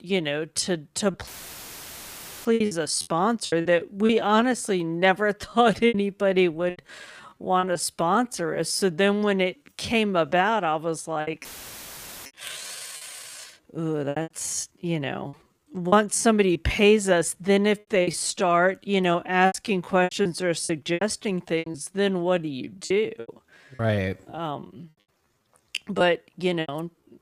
you know to to please a sponsor that we honestly never thought anybody would want to sponsor us so then when it came about i was like oh that's you know once somebody pays us then if they start you know asking questions or suggesting things then what do you do right um, but you know